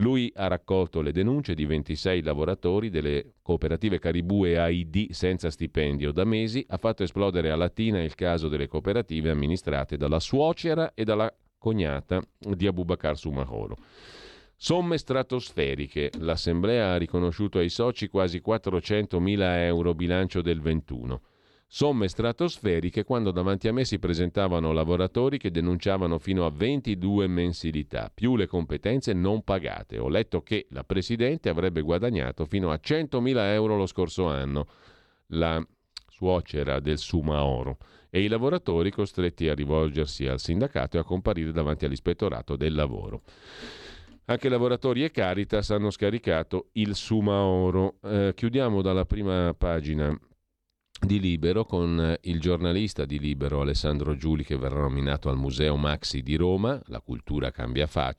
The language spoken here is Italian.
Lui ha raccolto le denunce di 26 lavoratori delle cooperative Caribù e AID senza stipendio da mesi, ha fatto esplodere a Latina il caso delle cooperative amministrate dalla suocera e dalla cognata di Abubakar Sumahoro. Somme stratosferiche, l'assemblea ha riconosciuto ai soci quasi 400.000 euro bilancio del 21. Somme stratosferiche quando davanti a me si presentavano lavoratori che denunciavano fino a 22 mensilità, più le competenze non pagate. Ho letto che la Presidente avrebbe guadagnato fino a 100.000 euro lo scorso anno, la suocera del Suma Oro, e i lavoratori costretti a rivolgersi al sindacato e a comparire davanti all'ispettorato del lavoro. Anche i lavoratori e Caritas hanno scaricato il Suma Oro. Eh, chiudiamo dalla prima pagina di Libero con il giornalista di Libero Alessandro Giuli che verrà nominato al Museo Maxi di Roma, La cultura cambia